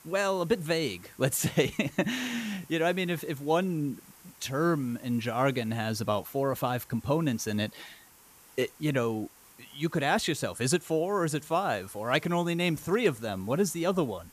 well, a bit vague, let's say. you know, I mean, if, if one term in jargon has about four or five components in it, it you know, you could ask yourself is it four or is it five or i can only name three of them what is the other one